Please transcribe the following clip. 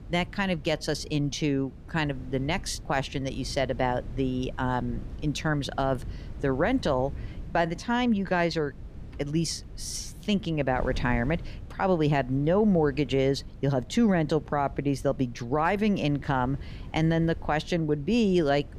that kind of gets us into kind of the next question that you said about the um, in terms of the rental by the time you guys are at least thinking about retirement probably have no mortgages you'll have two rental properties they'll be driving income and then the question would be like